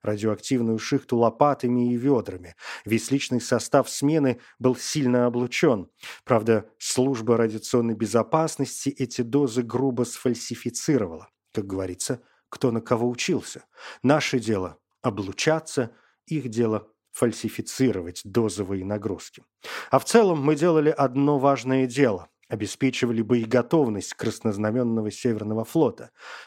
радиоактивную шихту лопатами и ведрами. Весь личный состав смены был сильно облучен. Правда, служба радиационной безопасности эти дозы грубо сфальсифицировала. Как говорится, кто на кого учился. Наше дело – облучаться, их дело – фальсифицировать дозовые нагрузки. А в целом мы делали одно важное дело. Обеспечивали боеготовность краснознаменного Северного флота.